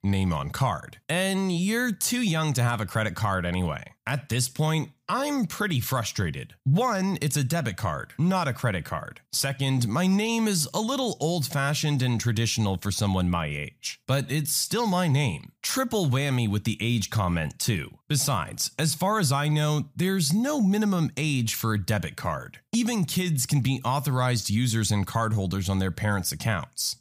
name on card, and you're too young to have a credit card anyway. At this point, I'm pretty frustrated. One, it's a debit card, not a credit card. Second, my name is a little old fashioned and traditional for someone my age, but it's still my name. Triple whammy with the age comment too. Besides, as far as I know, there's no minimum age for a debit card. Even kids can be authorized users and cardholders on their parents' accounts.